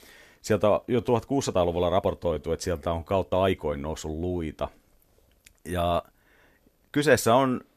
sieltä on jo 1600-luvulla raportoitu, että sieltä on kautta aikoin noussut luita. Ja kyseessä on